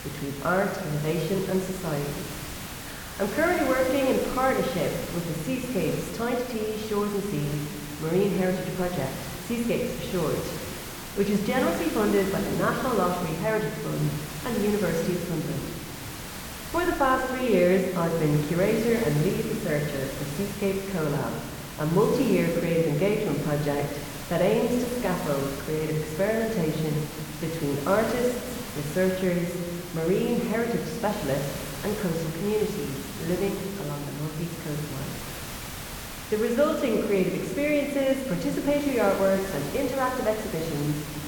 between art innovation and society i'm currently working in partnership with the seascapes town to tees shores and seas marine heritage project seascapes for short which is generously funded by the national lottery heritage fund and university of sunderland for the past three years, I've been curator and lead researcher for Seascapes CoLab, a multi year creative engagement project that aims to scaffold creative experimentation between artists, researchers, marine heritage specialists, and coastal communities living along the northeast coastline. The resulting creative experiences, participatory artworks and interactive exhibitions